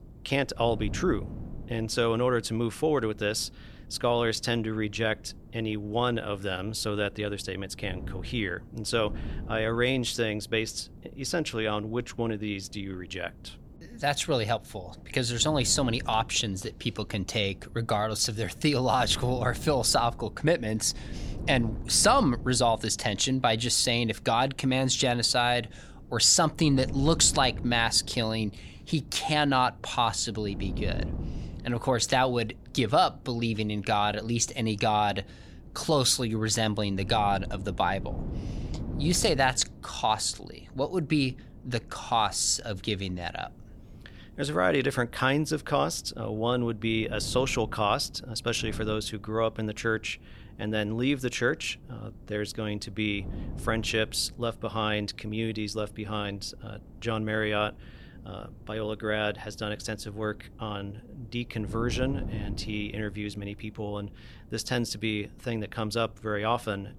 Can't all be true. And so, in order to move forward with this, scholars tend to reject any one of them so that the other statements can cohere. And so, I arrange things based essentially on which one of these do you reject. That's really helpful because there's only so many options that people can take, regardless of their theological or philosophical commitments. And some resolve this tension by just saying if God commands genocide. Or something that looks like mass killing, he cannot possibly be good. And of course, that would give up believing in God, at least any God closely resembling the God of the Bible. You say that's costly. What would be the costs of giving that up? There's a variety of different kinds of costs. Uh, one would be a social cost, especially for those who grow up in the church and then leave the church. Uh, there's going to be friendships left behind, communities left behind. Uh, John Marriott, uh, Biola grad, has done extensive work on deconversion, and he interviews many people. And this tends to be a thing that comes up very often